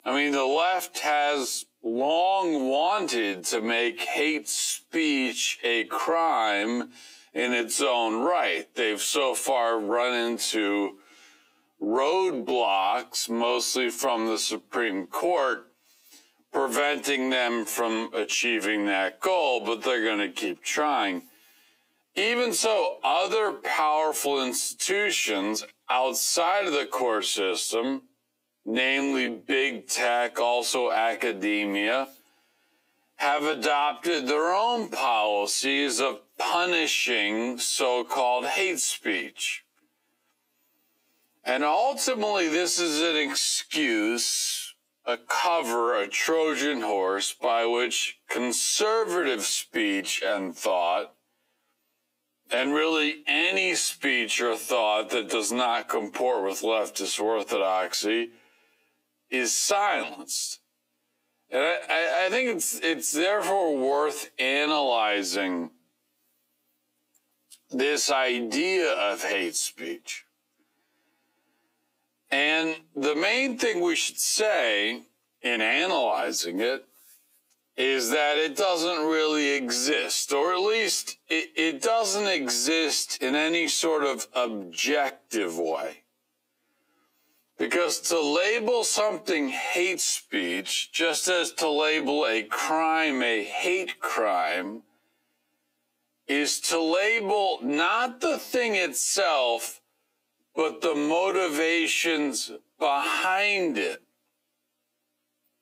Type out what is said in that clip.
I mean, the left has long wanted to make hate speech a crime in its own right. They've so far run into roadblocks, mostly from the Supreme Court, preventing them from achieving that goal, but they're going to keep trying. Even so, other powerful institutions outside of the core system, namely big tech, also academia, have adopted their own policies of punishing so called hate speech. And ultimately, this is an excuse, a cover, a Trojan horse by which conservative speech and thought, and really any speech or thought that does not comport with leftist orthodoxy, is silenced. And I, I think it's, it's therefore worth analyzing this idea of hate speech. And the main thing we should say in analyzing it. Is that it doesn't really exist, or at least it doesn't exist in any sort of objective way. Because to label something hate speech, just as to label a crime a hate crime, is to label not the thing itself, but the motivations behind it.